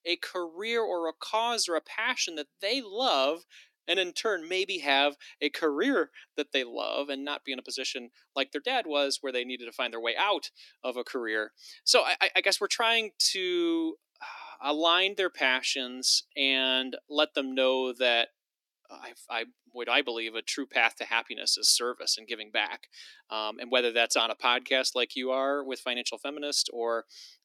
a career or a cause or a passion that they love. And in turn, maybe have a career that they love and not be in a position like their dad was where they needed to find their way out of a career. So I, I guess we're trying to align their passions and let them know that. I, I would i believe a true path to happiness is service and giving back um, and whether that's on a podcast like you are with financial feminist or